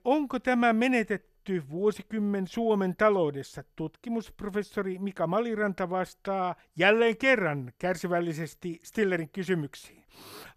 Onko tämä menetetty vuosikymmen Suomen taloudessa? Tutkimusprofessori Mika Maliranta vastaa jälleen kerran kärsivällisesti Stillerin kysymyksiin.